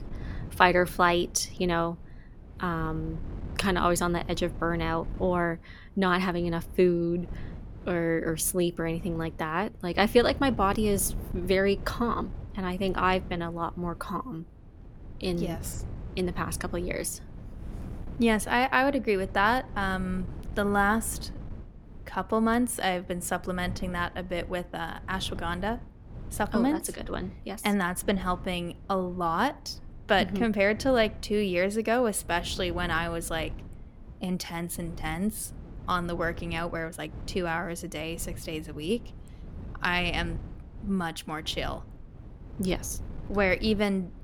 fight or flight, you know, um, kind of always on the edge of burnout or not having enough food or, or sleep or anything like that. Like I feel like my body is very calm and I think I've been a lot more calm in, yes. in the past couple of years. Yes, I, I would agree with that. Um, The last couple months, I've been supplementing that a bit with uh, ashwagandha supplements. Oh, that's a good one. Yes. And that's been helping a lot. But mm-hmm. compared to like two years ago, especially when I was like intense, intense on the working out, where it was like two hours a day, six days a week, I am much more chill. Yes. Where even